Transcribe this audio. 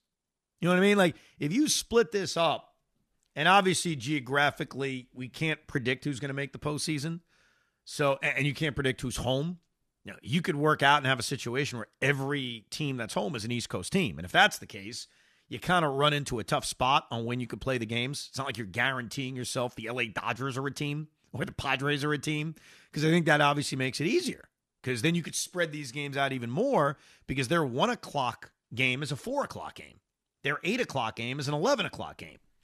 you know what i mean like if you split this up and obviously geographically we can't predict who's going to make the postseason so and you can't predict who's home you now you could work out and have a situation where every team that's home is an east coast team and if that's the case you kind of run into a tough spot on when you could play the games it's not like you're guaranteeing yourself the la dodgers are a team or the padres are a team because i think that obviously makes it easier because then you could spread these games out even more because their 1 o'clock game is a 4 o'clock game their 8 o'clock game is an 11 o'clock game